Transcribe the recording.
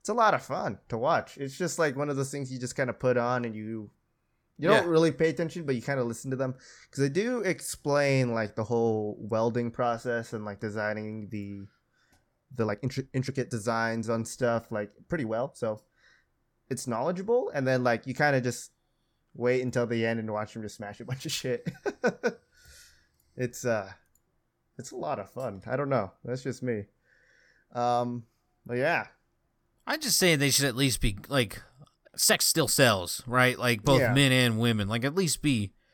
a lot of fun to watch it's just like one of those things you just kind of put on and you you yeah. don't really pay attention but you kind of listen to them because they do explain like the whole welding process and like designing the the like intri- intricate designs on stuff like pretty well so it's knowledgeable and then like you kind of just Wait until the end and watch them just smash a bunch of shit. it's a, uh, it's a lot of fun. I don't know. That's just me. Um, but yeah, I just say they should at least be like, sex still sells, right? Like both yeah. men and women. Like at least be,